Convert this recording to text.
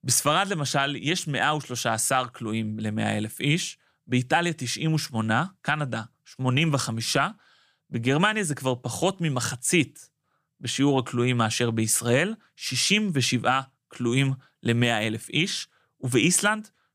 בספרד למשל, יש מאה ושלושה עשר כלואים למאה אלף איש, באיטליה 98, קנדה שמונים בגרמניה זה כבר פחות ממחצית בשיעור הכלואים מאשר בישראל, 67 ושבעה כלואים למאה אלף איש, ובאיסלנד,